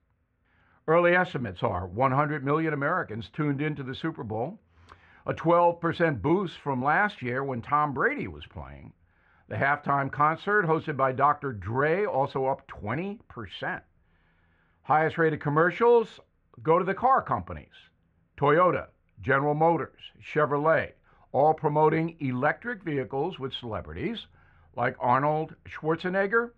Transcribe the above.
Early estimates are 100 million Americans tuned into the Super Bowl, a 12% boost from last year when Tom Brady was playing. The halftime concert hosted by Dr. Dre also up 20%. Highest rated commercials go to the car companies. Toyota, General Motors, Chevrolet, all promoting electric vehicles with celebrities like Arnold Schwarzenegger